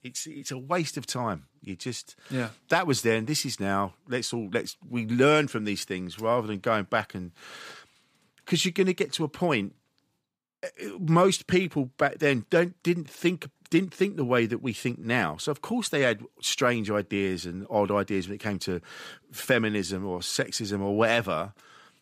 It's it's a waste of time. You just yeah, that was then. This is now. Let's all let's we learn from these things rather than going back and because you're going to get to a point. Most people back then don't didn't think didn't think the way that we think now. So of course they had strange ideas and odd ideas when it came to feminism or sexism or whatever.